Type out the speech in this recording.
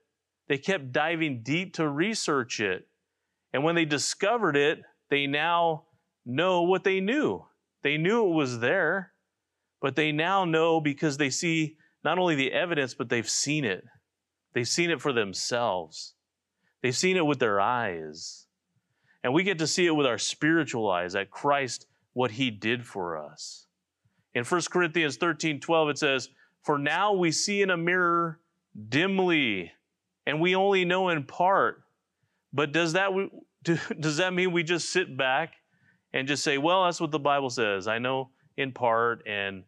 they kept diving deep to research it. And when they discovered it, they now know what they knew, they knew it was there but they now know because they see not only the evidence but they've seen it they've seen it for themselves they've seen it with their eyes and we get to see it with our spiritual eyes at christ what he did for us in 1 corinthians 13 12 it says for now we see in a mirror dimly and we only know in part but does that, does that mean we just sit back and just say well that's what the bible says i know in part, and